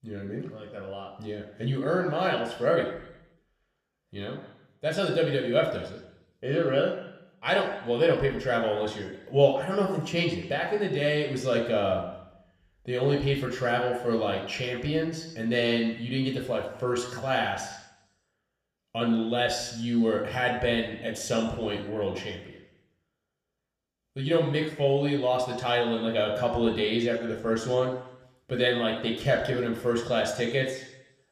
you know what i mean i like that a lot yeah and you earn miles for everything you know that's how the wwf does it is it really i don't well they don't pay for travel unless you're well i don't know if they've changed it back in the day it was like um they only paid for travel for like champions and then you didn't get to fly first class unless you were had been at some point world champion like you know Mick Foley lost the title in like a couple of days after the first one but then like they kept giving him first class tickets